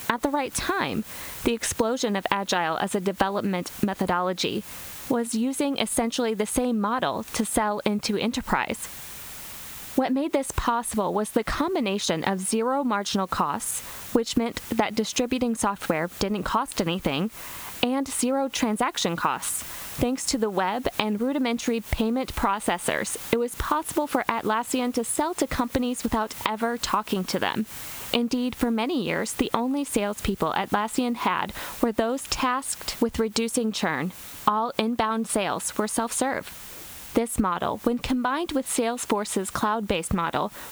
at the right time, the explosion of agile as a development methodology, was using essentially the same model to sell into enterprise. What made this possible was the combination of zero marginal costs, which meant that distributing software didn't cost anything, and zero transaction costs. Thanks to the web and rudimentary payment processors, it was possible for Atlassian to sell to companies without ever talking to them. Indeed, for many years, the only salespeople Atlassian had were those tasked with reducing churn. All inbound sales were self serve. This model, when combined with Salesforce's cloud based model,